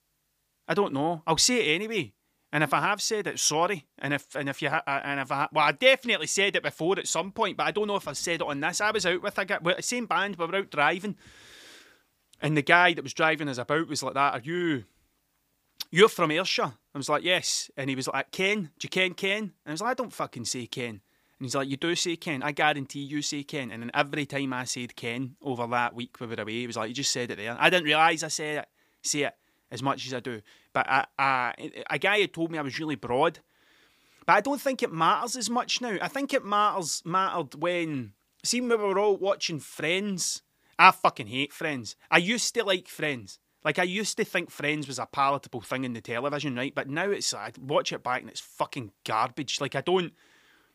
I don't know. I'll say it anyway. And if I have said it, sorry. And if, and if you, ha- and if I, ha- well, I definitely said it before at some point, but I don't know if I've said it on this. I was out with a guy, we're the same band, we were out driving. And the guy that was driving us about was like, "That Are you, you're from Ayrshire? I was like, Yes. And he was like, Ken, do you ken Ken? And I was like, I don't fucking say Ken. And he's like, You do say Ken. I guarantee you say Ken. And then every time I said Ken over that week we were away, he was like, You just said it there. I didn't realise I said it. Say it. As much as I do, but I, I, a guy had told me I was really broad, but I don't think it matters as much now. I think it matters mattered when. See, we were all watching Friends. I fucking hate Friends. I used to like Friends. Like I used to think Friends was a palatable thing in the television, right? But now it's. I watch it back and it's fucking garbage. Like I don't